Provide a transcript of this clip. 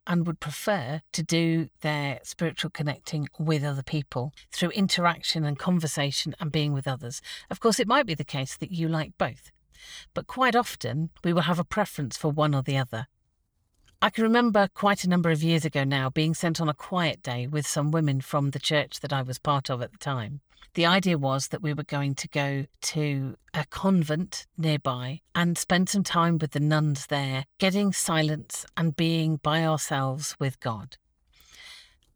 and would prefer to do their spiritual connecting with other people through interaction and conversation and being with others. Of course, it might be the case that you like both, but quite often we will have a preference for one or the other. I can remember quite a number of years ago now being sent on a quiet day with some women from the church that I was part of at the time. The idea was that we were going to go to a convent nearby and spend some time with the nuns there, getting silence and being by ourselves with God.